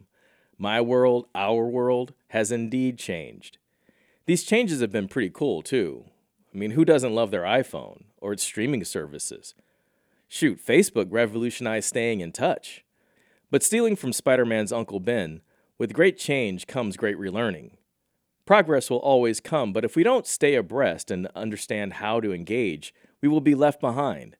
My world, our world, has indeed changed. These changes have been pretty cool, too. I mean, who doesn't love their iPhone or its streaming services? Shoot, Facebook revolutionized staying in touch. But stealing from Spider Man's Uncle Ben, with great change comes great relearning. Progress will always come, but if we don't stay abreast and understand how to engage, we will be left behind,